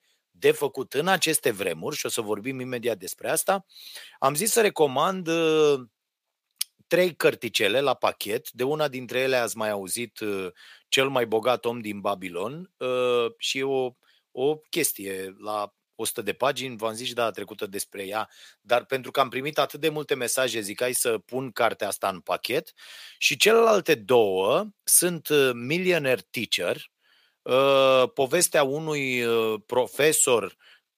de făcut în aceste vremuri și o să vorbim imediat despre asta, am zis să recomand trei cărticele la pachet, de una dintre ele ați mai auzit cel mai bogat om din Babilon și o o chestie la 100 de pagini, v-am zis și data trecută despre ea, dar pentru că am primit atât de multe mesaje, zic hai să pun cartea asta în pachet. Și celelalte două sunt Millionaire Teacher, povestea unui profesor